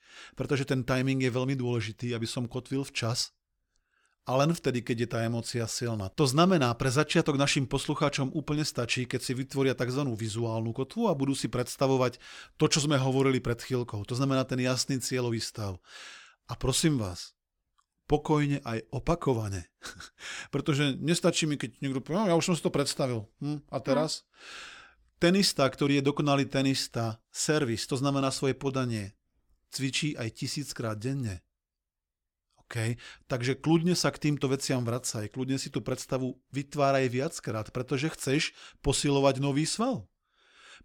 pretože ten timing je veľmi dôležitý, aby som kotvil včas a len vtedy, keď je tá emocia silná. To znamená, pre začiatok našim poslucháčom úplne stačí, keď si vytvoria tzv. vizuálnu kotvu a budú si predstavovať to, čo sme hovorili pred chvíľkou. To znamená ten jasný cieľový stav. A prosím vás, pokojne aj opakovane, pretože nestačí mi, keď niekto... No, ja už som si to predstavil. Hm? A teraz... No. Tenista, ktorý je dokonalý tenista, servis, to znamená svoje podanie, cvičí aj tisíckrát denne. OK, takže kľudne sa k týmto veciam vracaj, kľudne si tú predstavu vytváraj viackrát, pretože chceš posilovať nový sval.